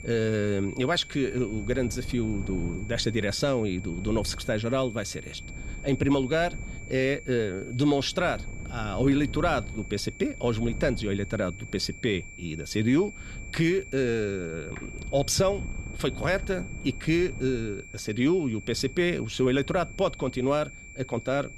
Eu acho que o grande desafio desta direção e do novo secretário-geral vai ser este. Em primeiro lugar, é demonstrar. Ao eleitorado do PCP, aos militantes e ao eleitorado do PCP e da CDU, que eh, a opção foi correta e que eh, a CDU e o PCP, o seu eleitorado, pode continuar a contar